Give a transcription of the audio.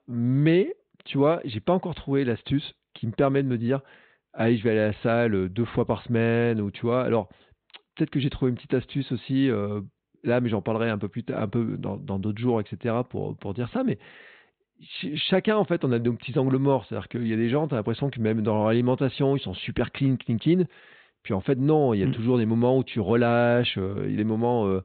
Mais, tu vois, j'ai pas encore trouvé l'astuce qui me permet de me dire, allez, je vais aller à la salle deux fois par semaine. Ou tu vois, alors... Peut-être que j'ai trouvé une petite astuce aussi euh, là, mais j'en parlerai un peu plus tard, un peu dans, dans d'autres jours, etc., pour, pour dire ça. Mais ch- chacun, en fait, on a nos petits angles morts. C'est-à-dire qu'il y a des gens, tu as l'impression que même dans leur alimentation, ils sont super clean, clean, clean. Puis en fait, non, il y a mm. toujours des moments où tu relâches, euh, il y a des moments où